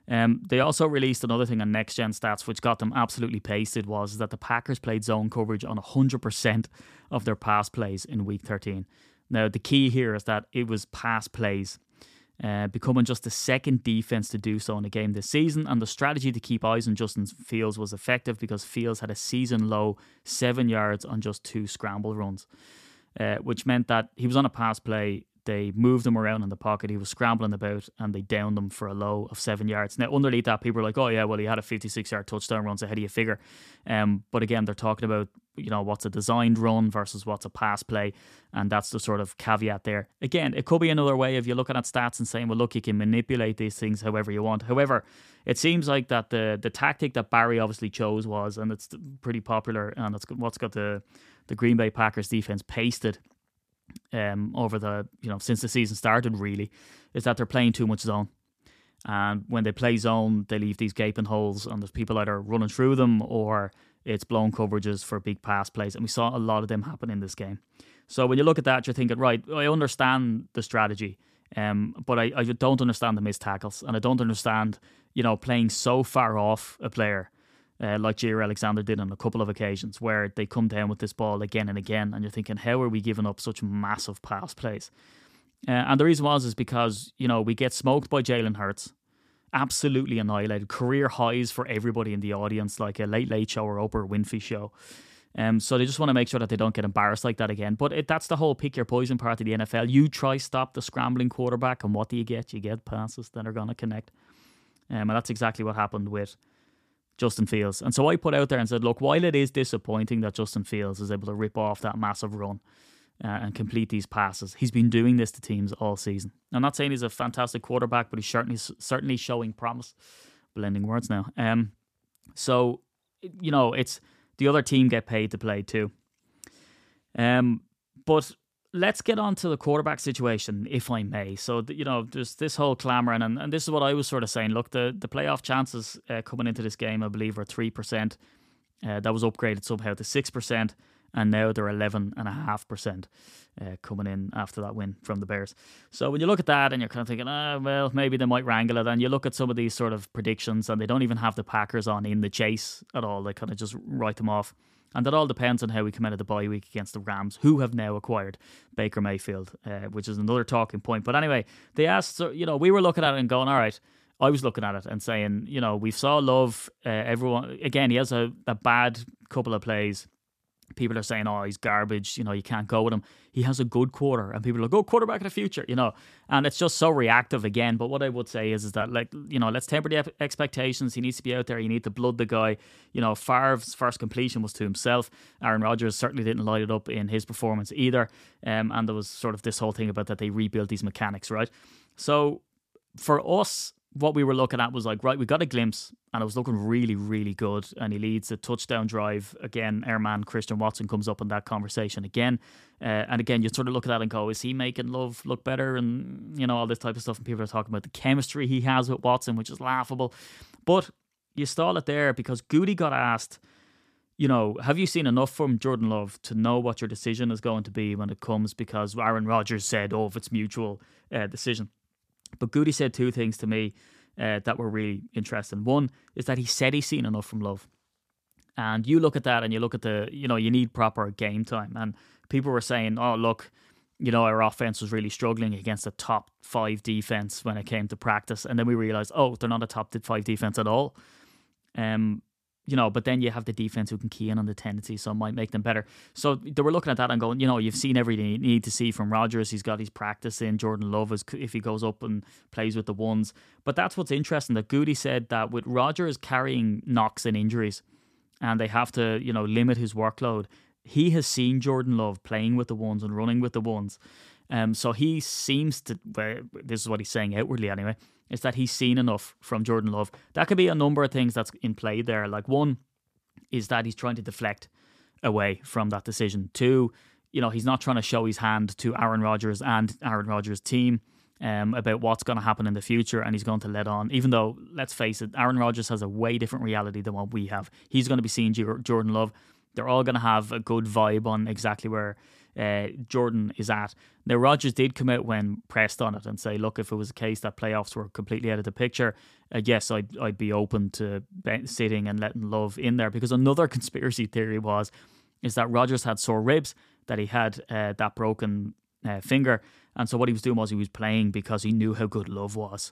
they also released another thing on next gen stats, which got them absolutely pasted, was that the Packers played zone coverage on hundred percent of their pass plays in week thirteen. Now the key here is that it was pass plays, uh, becoming just the second defense to do so in a game this season. And the strategy to keep eyes on Justin Fields was effective because Fields had a season low seven yards on just two scramble runs, uh, which meant that he was on a pass play they moved them around in the pocket. He was scrambling about, and they downed them for a low of seven yards. Now, underneath that, people are like, "Oh yeah, well he had a fifty-six-yard touchdown run." So, how do you figure? Um, but again, they're talking about you know what's a designed run versus what's a pass play, and that's the sort of caveat there. Again, it could be another way of you're looking at stats and saying, "Well, look, you can manipulate these things however you want." However, it seems like that the the tactic that Barry obviously chose was, and it's pretty popular, and it's got, what's got the, the Green Bay Packers defense pasted um over the you know, since the season started really, is that they're playing too much zone. And when they play zone, they leave these gaping holes and there's people either running through them or it's blown coverages for big pass plays. And we saw a lot of them happen in this game. So when you look at that you're thinking, right, I understand the strategy, um, but I, I don't understand the missed tackles and I don't understand, you know, playing so far off a player. Uh, like Jerry Alexander did on a couple of occasions where they come down with this ball again and again and you're thinking, how are we giving up such massive pass plays? Uh, and the reason was is because, you know, we get smoked by Jalen Hurts, absolutely annihilated, career highs for everybody in the audience, like a late, late show or Oprah Winfrey show. Um, so they just want to make sure that they don't get embarrassed like that again. But it, that's the whole pick your poison part of the NFL. You try stop the scrambling quarterback and what do you get? You get passes that are going to connect. Um, and that's exactly what happened with Justin Fields, and so I put out there and said, "Look, while it is disappointing that Justin Fields is able to rip off that massive run uh, and complete these passes, he's been doing this to teams all season. I'm not saying he's a fantastic quarterback, but he's certainly certainly showing promise." Blending words now, um, so you know it's the other team get paid to play too, um, but. Let's get on to the quarterback situation, if I may. So, you know, there's this whole clamour, and, and this is what I was sort of saying. Look, the, the playoff chances uh, coming into this game, I believe, are 3%. Uh, that was upgraded somehow to 6%, and now they're 11.5% uh, coming in after that win from the Bears. So, when you look at that and you're kind of thinking, oh, well, maybe they might wrangle it, and you look at some of these sort of predictions, and they don't even have the Packers on in the chase at all, they kind of just write them off. And that all depends on how we come out of the bye week against the Rams, who have now acquired Baker Mayfield, uh, which is another talking point. But anyway, they asked, you know, we were looking at it and going, all right, I was looking at it and saying, you know, we saw Love, uh, everyone, again, he has a, a bad couple of plays. People are saying, oh, he's garbage. You know, you can't go with him. He has a good quarter. And people are like, oh, quarterback of the future. You know, and it's just so reactive again. But what I would say is, is that, like, you know, let's temper the expectations. He needs to be out there. You need to blood the guy. You know, Favre's first completion was to himself. Aaron Rodgers certainly didn't light it up in his performance either. Um, and there was sort of this whole thing about that they rebuilt these mechanics, right? So for us, what we were looking at was like right, we got a glimpse, and it was looking really, really good. And he leads a touchdown drive again. Airman Christian Watson comes up in that conversation again, uh, and again you sort of look at that and go, is he making love look better? And you know all this type of stuff. And people are talking about the chemistry he has with Watson, which is laughable. But you stall it there because Goody got asked, you know, have you seen enough from Jordan Love to know what your decision is going to be when it comes? Because Aaron Rodgers said, oh, if it's mutual uh, decision. But Goody said two things to me uh, that were really interesting. One is that he said he's seen enough from Love. And you look at that and you look at the, you know, you need proper game time. And people were saying, oh, look, you know, our offense was really struggling against a top five defense when it came to practice. And then we realized, oh, they're not a top five defense at all. And. Um, you know but then you have the defense who can key in on the tendency so it might make them better so they were looking at that and going you know you've seen everything you need to see from rogers he's got his practice in jordan love is if he goes up and plays with the ones but that's what's interesting that goody said that with rogers carrying knocks and injuries and they have to you know limit his workload he has seen jordan love playing with the ones and running with the ones um, so he seems to where well, this is what he's saying outwardly anyway is that he's seen enough from Jordan Love. That could be a number of things that's in play there. Like, one is that he's trying to deflect away from that decision. Two, you know, he's not trying to show his hand to Aaron Rodgers and Aaron Rodgers' team um, about what's going to happen in the future, and he's going to let on, even though, let's face it, Aaron Rodgers has a way different reality than what we have. He's going to be seeing Jordan Love. They're all going to have a good vibe on exactly where. Uh, Jordan is at now. Rogers did come out when pressed on it and say, "Look, if it was a case that playoffs were completely out of the picture, uh, yes, I'd I'd be open to sitting and letting Love in there." Because another conspiracy theory was, is that Rogers had sore ribs that he had uh, that broken uh, finger, and so what he was doing was he was playing because he knew how good Love was